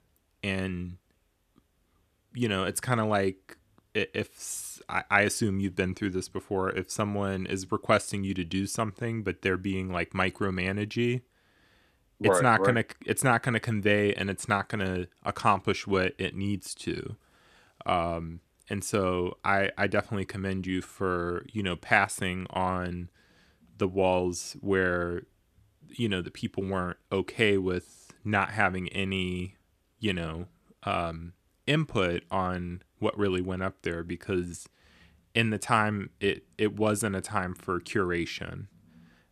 and you know, it's kind of like if I assume you've been through this before. If someone is requesting you to do something, but they're being like micromanagey. It's, right, not right. Gonna, it's not going to it's not going to convey and it's not going to accomplish what it needs to um, and so i i definitely commend you for you know passing on the walls where you know the people weren't okay with not having any you know um, input on what really went up there because in the time it it wasn't a time for curation